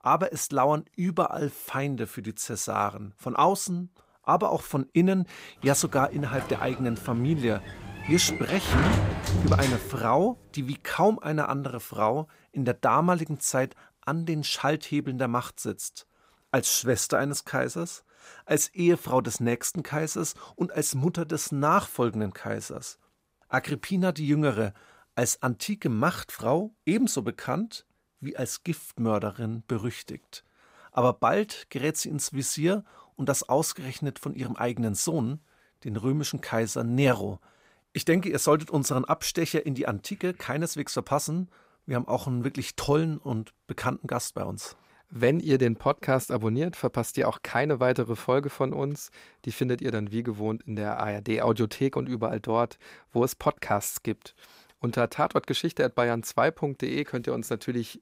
Aber es lauern überall Feinde für die Cäsaren, von außen, aber auch von innen, ja sogar innerhalb der eigenen Familie. Wir sprechen, über eine Frau, die wie kaum eine andere Frau in der damaligen Zeit an den Schalthebeln der Macht sitzt. Als Schwester eines Kaisers, als Ehefrau des nächsten Kaisers und als Mutter des nachfolgenden Kaisers. Agrippina die Jüngere, als antike Machtfrau ebenso bekannt wie als Giftmörderin berüchtigt. Aber bald gerät sie ins Visier und das ausgerechnet von ihrem eigenen Sohn, den römischen Kaiser Nero. Ich denke, ihr solltet unseren Abstecher in die Antike keineswegs verpassen. Wir haben auch einen wirklich tollen und bekannten Gast bei uns. Wenn ihr den Podcast abonniert, verpasst ihr auch keine weitere Folge von uns. Die findet ihr dann wie gewohnt in der ARD Audiothek und überall dort, wo es Podcasts gibt. Unter tatortgeschichte.bayern2.de könnt ihr uns natürlich